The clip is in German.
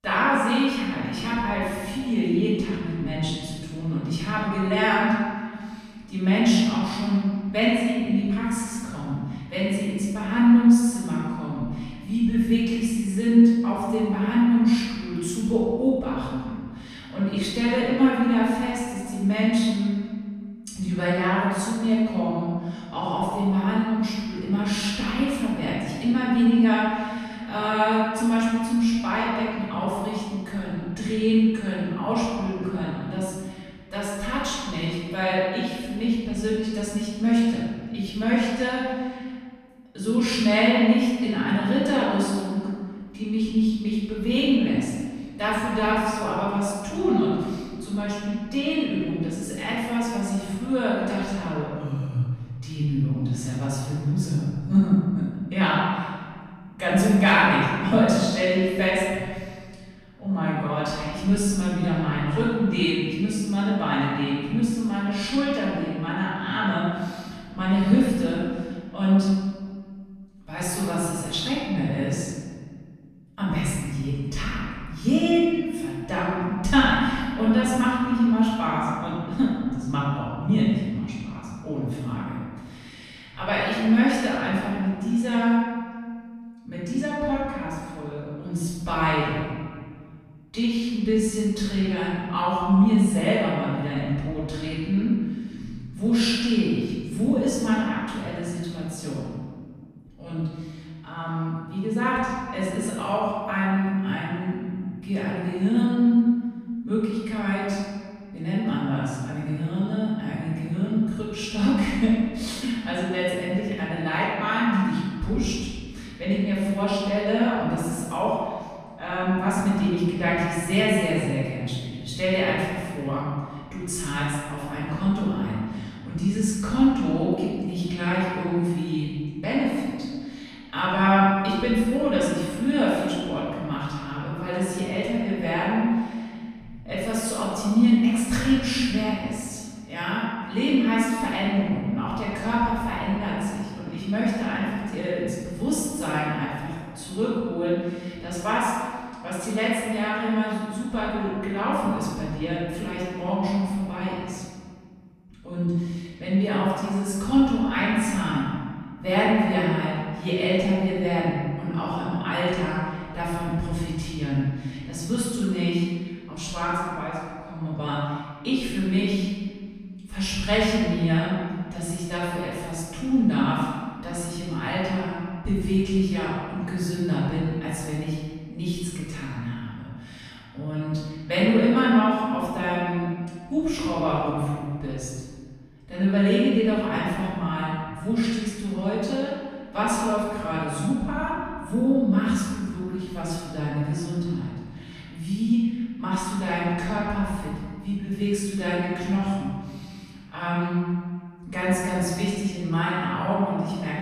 da sehe ich halt, ich habe halt viel jeden Tag mit Menschen zu tun und ich habe gelernt, die Menschen auch schon, wenn sie in die Praxis kommen, wenn sie ins Behandlungszimmer kommen, wie beweglich sie sind auf dem Behandlungsstuhl zu beobachten. Und ich stelle immer wieder fest, dass die Menschen, die über Jahre zu mir kommen, auch auf dem Behandlungsstuhl immer steifer werden, sich immer weniger äh, zum Beispiel zum Speibecken aufrichten können, drehen können, ausspülen können. Und das. Das toucht mich, weil ich für mich persönlich das nicht möchte. Ich möchte so schnell nicht in eine Ritterrüstung, die mich nicht mich bewegen lässt. Dafür darfst du aber was tun. Und zum Beispiel Dehnübungen, das ist etwas, was ich früher gedacht habe, oh, Dehnübungen, das ist ja was für Loser. ja, ganz und gar nicht. Heute stelle ich fest Oh mein Gott, ich müsste mal wieder meinen Rücken dehnen, ich müsste meine Beine dehnen, ich müsste meine Schultern dehnen, meine Arme und meine Hüfte. Und weißt du, was das Erschreckende ist? Am besten jeden Tag. Jeden verdammten Tag. Und das macht nicht immer Spaß. Und das macht auch mir nicht immer Spaß, ohne Frage. Aber ich möchte einfach mit dieser, mit dieser Podcast-Folge uns beide dich ein bisschen trägern auch mir selber mal wieder in Po treten wo stehe ich wo ist meine aktuelle Situation und ähm, wie gesagt es ist auch ein, ein eine Gehirnmöglichkeit wie nennen man das eine Gehirne ein Gehirnkrückstock also letztendlich eine Leitbahn die dich pusht wenn ich mir vorstelle und das ist auch was mit dem ich gedanklich sehr, sehr, sehr gern spiele. Stell dir einfach vor, du zahlst auf ein Konto ein und dieses Konto gibt nicht gleich irgendwie Benefit. Aber ich bin froh, dass ich früher viel Sport gemacht habe, weil es je älter wir werden, etwas zu optimieren extrem schwer ist. Ja, Leben heißt Veränderung und auch der Körper verändert sich. Und ich möchte einfach dir ins Bewusstsein einfach zurückholen, dass was, was die letzten Jahre immer super gelaufen ist bei dir, vielleicht morgen schon vorbei ist. Und wenn wir auf dieses Konto einzahlen, werden wir halt, je älter wir werden und auch im Alter davon profitieren. Das wirst du nicht auf Schwarz und Weiß bekommen, aber ich für mich. Verspreche mir, dass ich dafür etwas tun darf, dass ich im Alter beweglicher und gesünder bin, als wenn ich nichts getan habe. Und wenn du immer noch auf deinem Hubschrauberrundflug bist. Dann überlege dir doch einfach mal, wo stehst du heute? Was läuft gerade super? Wo machst du wirklich was für deine Gesundheit? Wie machst du deinen Körper fit? Wie bewegst du deine Knochen? Ähm, ganz, ganz wichtig in meinen Augen und ich